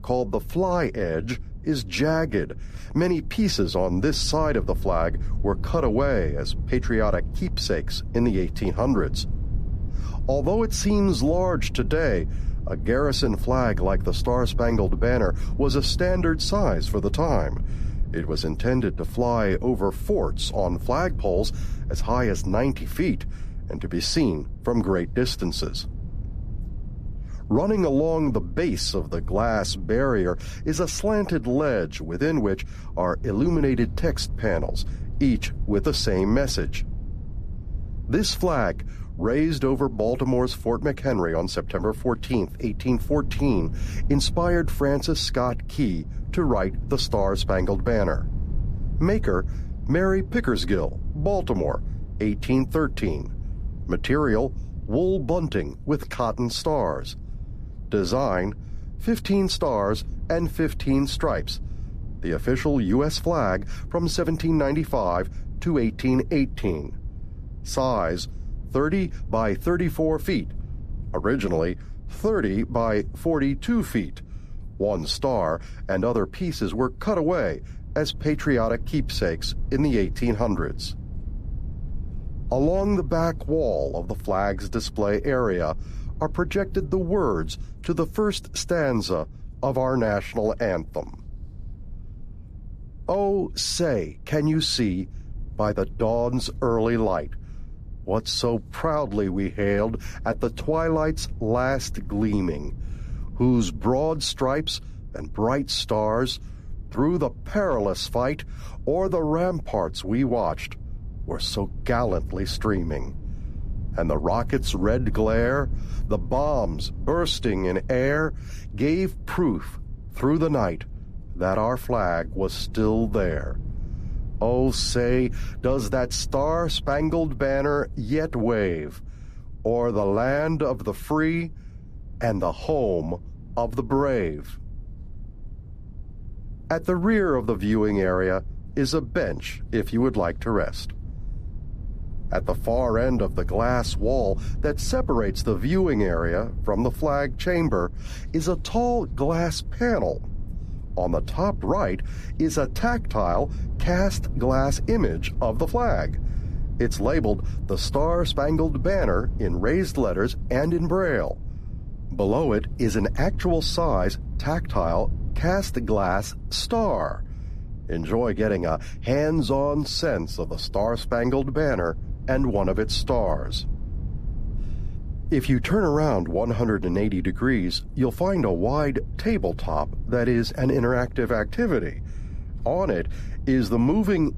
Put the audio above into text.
called the fly edge, is jagged. Many pieces on this side of the flag were cut away as patriotic keepsakes in the 1800s. Although it seems large today, a garrison flag like the Star Spangled Banner was a standard size for the time. It was intended to fly over forts on flagpoles as high as 90 feet and to be seen from great distances. Running along the base of the glass barrier is a slanted ledge within which are illuminated text panels, each with the same message. This flag, raised over Baltimore's Fort McHenry on September 14, 1814, inspired Francis Scott Key to write the Star Spangled Banner. Maker, Mary Pickersgill, Baltimore, 1813. Material, wool bunting with cotton stars. Design, 15 stars and 15 stripes. The official U.S. flag from 1795 to 1818. Size 30 by 34 feet, originally 30 by 42 feet. One star and other pieces were cut away as patriotic keepsakes in the 1800s. Along the back wall of the flag's display area are projected the words to the first stanza of our national anthem Oh, say, can you see by the dawn's early light? What so proudly we hailed at the twilight's last gleaming, Whose broad stripes and bright stars through the perilous fight Or the ramparts we watched were so gallantly streaming; And the rockets' red glare, the bombs bursting in air, Gave proof through the night that our flag was still there. Oh, say, does that star spangled banner yet wave o'er the land of the free and the home of the brave? At the rear of the viewing area is a bench if you would like to rest. At the far end of the glass wall that separates the viewing area from the flag chamber is a tall glass panel. On the top right is a tactile cast glass image of the flag. It's labeled the Star Spangled Banner in raised letters and in braille. Below it is an actual size tactile cast glass star. Enjoy getting a hands on sense of the Star Spangled Banner and one of its stars. If you turn around 180 degrees, you'll find a wide tabletop that is an interactive activity. On it is the moving